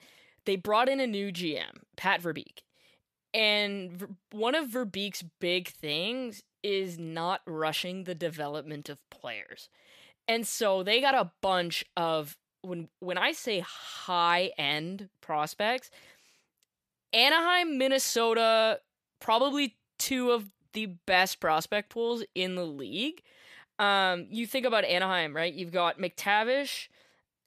they brought in a new gm pat verbeek and one of verbeek's big things is not rushing the development of players and so they got a bunch of, when when I say high end prospects, Anaheim, Minnesota, probably two of the best prospect pools in the league. Um, you think about Anaheim, right? You've got McTavish,